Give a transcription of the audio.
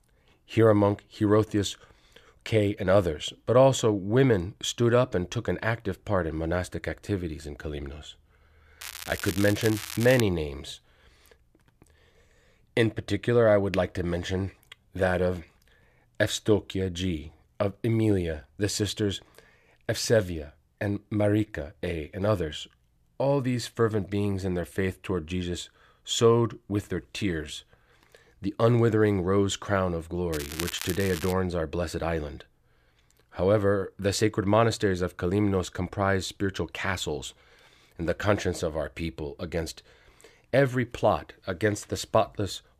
here a monk hierotheus k and others but also women stood up and took an active part in monastic activities in kalymnos i could mention many names in particular i would like to mention that of efstokia g of emilia the sisters efsevia and marika a and others all these fervent beings in their faith toward jesus sowed with their tears the unwithering rose crown of glory which today adorns our blessed island however the sacred monasteries of kalymnos comprise spiritual castles and the conscience of our people against every plot against the spotless